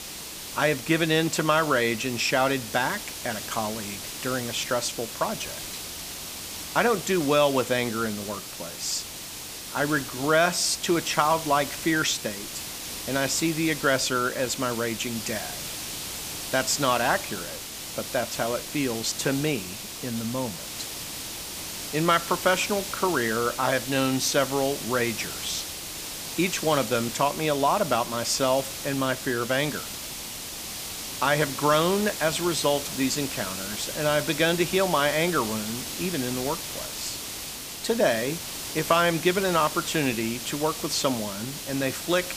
I have given in to my rage and shouted back at a colleague during a stressful project. I don't do well with anger in the workplace. I regress to a childlike fear state and I see the aggressor as my raging dad. That's not accurate, but that's how it feels to me in the moment. In my professional career, I have known several ragers. Each one of them taught me a lot about myself and my fear of anger. I have grown as a result of these encounters, and I have begun to heal my anger wound even in the workplace. Today, if I am given an opportunity to work with someone and they flick